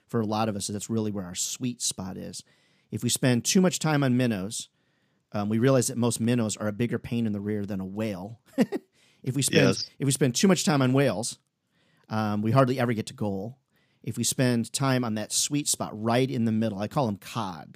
for a lot of us, that's really where our sweet spot is. If we spend too much time on minnows, um, we realize that most minnows are a bigger pain in the rear than a whale. if, we spend, yes. if we spend too much time on whales, um, we hardly ever get to goal. If we spend time on that sweet spot right in the middle, I call them cod